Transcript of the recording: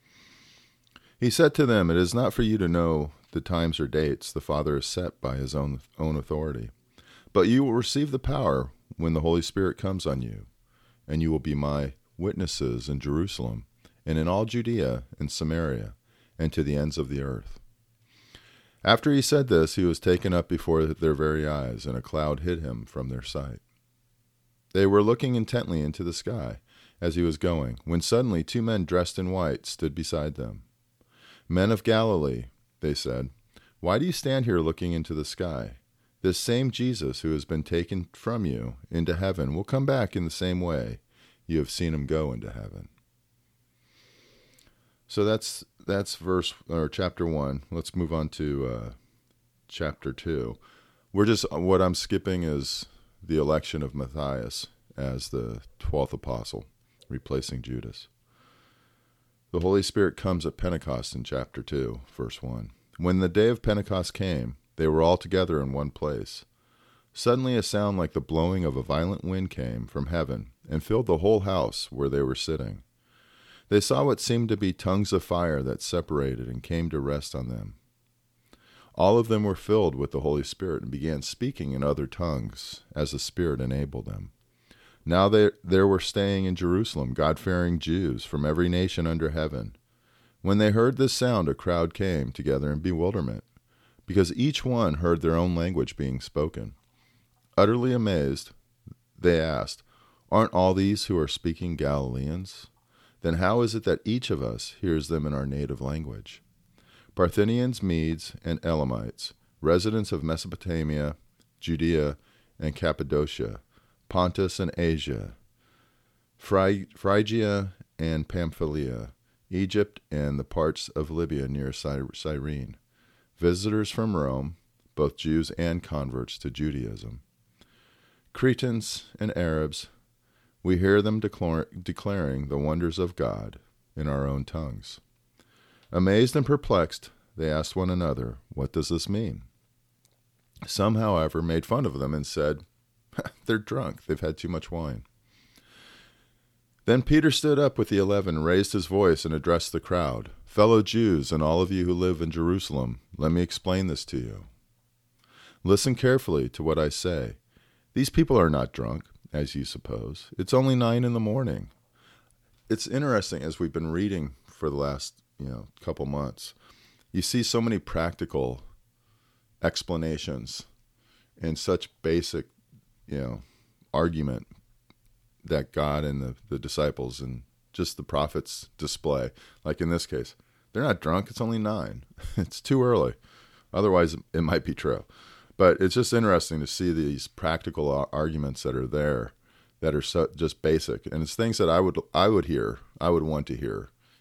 He said to them it is not for you to know the times or dates the father has set by his own own authority but you will receive the power when the holy spirit comes on you and you will be my witnesses in Jerusalem and in all Judea and Samaria and to the ends of the earth after he said this he was taken up before their very eyes and a cloud hid him from their sight they were looking intently into the sky as he was going when suddenly two men dressed in white stood beside them Men of Galilee, they said, "Why do you stand here looking into the sky? This same Jesus who has been taken from you into heaven will come back in the same way you have seen him go into heaven." So that's, that's verse or chapter one. Let's move on to uh, chapter two. We're just what I'm skipping is the election of Matthias as the twelfth apostle, replacing Judas. The Holy Spirit comes at Pentecost in chapter 2, verse 1. When the day of Pentecost came, they were all together in one place. Suddenly, a sound like the blowing of a violent wind came from heaven and filled the whole house where they were sitting. They saw what seemed to be tongues of fire that separated and came to rest on them. All of them were filled with the Holy Spirit and began speaking in other tongues as the Spirit enabled them. Now there were staying in Jerusalem God fearing Jews from every nation under heaven. When they heard this sound, a crowd came together in bewilderment, because each one heard their own language being spoken. Utterly amazed, they asked, Aren't all these who are speaking Galileans? Then how is it that each of us hears them in our native language? Parthians, Medes, and Elamites, residents of Mesopotamia, Judea, and Cappadocia, Pontus and Asia, Phry- Phrygia and Pamphylia, Egypt and the parts of Libya near Cy- Cyrene, visitors from Rome, both Jews and converts to Judaism, Cretans and Arabs, we hear them declar- declaring the wonders of God in our own tongues. Amazed and perplexed, they asked one another, What does this mean? Some, however, made fun of them and said, they're drunk they've had too much wine then peter stood up with the eleven raised his voice and addressed the crowd fellow jews and all of you who live in jerusalem let me explain this to you listen carefully to what i say these people are not drunk as you suppose it's only 9 in the morning it's interesting as we've been reading for the last you know couple months you see so many practical explanations and such basic you know, argument that God and the, the disciples and just the prophets display. Like in this case, they're not drunk. It's only nine. It's too early. Otherwise, it might be true. But it's just interesting to see these practical arguments that are there, that are so, just basic. And it's things that I would I would hear, I would want to hear,